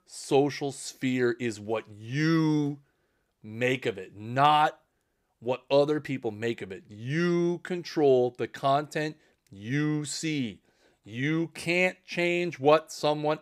social sphere is what you make of it, not what other people make of it. You control the content you see. You can't change what